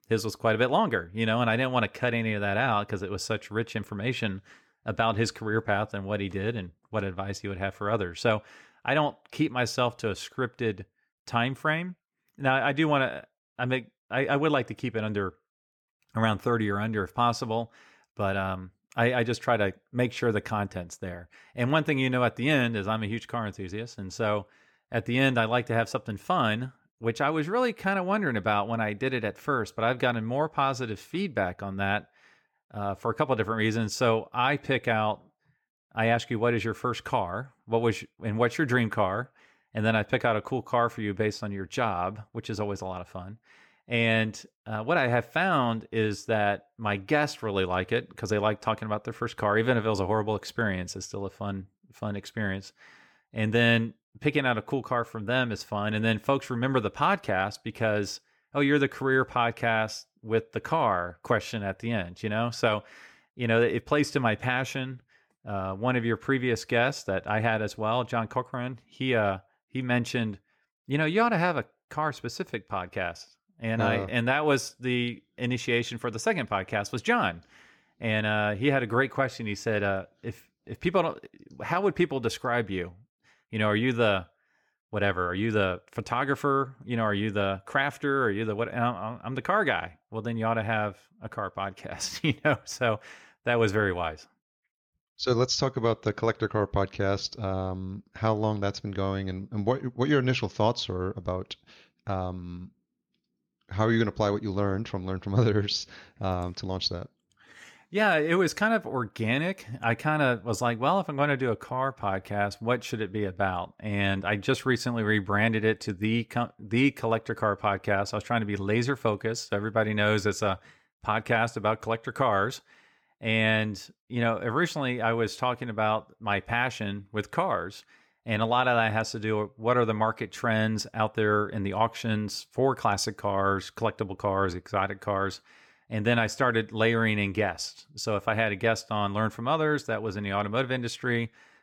his was quite a bit longer, you know? And I didn't want to cut any of that out cuz it was such rich information about his career path and what he did and what advice he would have for others. So I don't keep myself to a scripted time frame. Now I do want to I make I, I would like to keep it under around 30 or under if possible. But um I, I just try to make sure the content's there. And one thing you know at the end is I'm a huge car enthusiast. And so at the end I like to have something fun, which I was really kind of wondering about when I did it at first, but I've gotten more positive feedback on that. Uh, for a couple of different reasons so i pick out i ask you what is your first car what was you, and what's your dream car and then i pick out a cool car for you based on your job which is always a lot of fun and uh, what i have found is that my guests really like it because they like talking about their first car even if it was a horrible experience it's still a fun fun experience and then picking out a cool car from them is fun and then folks remember the podcast because oh you're the career podcast with the car question at the end, you know? So, you know, it plays to my passion. Uh, one of your previous guests that I had as well, John Cochran, he uh he mentioned, you know, you ought to have a car specific podcast. And uh-huh. I and that was the initiation for the second podcast was John. And uh, he had a great question. He said, uh if if people don't how would people describe you? You know, are you the whatever are you the photographer? you know are you the crafter are you the what I'm, I'm the car guy? Well, then you ought to have a car podcast you know so that was very wise. So let's talk about the collector car podcast. Um, how long that's been going and, and what what your initial thoughts are about um, how are you gonna apply what you learned from learn from others um, to launch that? Yeah, it was kind of organic. I kind of was like, "Well, if I'm going to do a car podcast, what should it be about?" And I just recently rebranded it to the the Collector Car Podcast. I was trying to be laser focused. Everybody knows it's a podcast about collector cars, and you know, originally I was talking about my passion with cars, and a lot of that has to do with what are the market trends out there in the auctions for classic cars, collectible cars, exotic cars and then i started layering in guests so if i had a guest on learn from others that was in the automotive industry